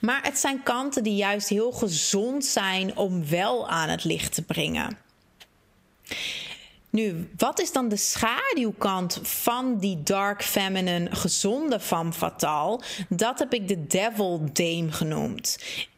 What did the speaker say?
Maar het zijn kanten die juist heel gezond zijn om wel aan het licht te brengen. Nu, wat is dan de schaduwkant van die dark feminine, gezonde van fatal? Dat heb ik de devil-dame genoemd.